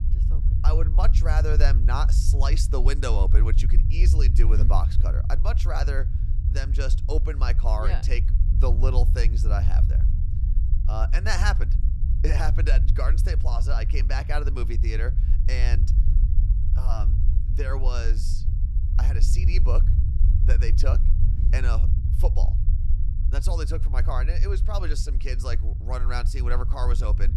Just open. It. I would much rather them not slice the window open, which you could easily do mm-hmm. with a box cutter. I'd much rather them just open my car yeah. and take the little things that I have there. Uh, and that happened. It happened at Garden State Plaza. I came back out of the movie theater, and um, there was I had a CD book that they took and a football. That's all they took from my car. And it was probably just some kids like running around seeing whatever car was open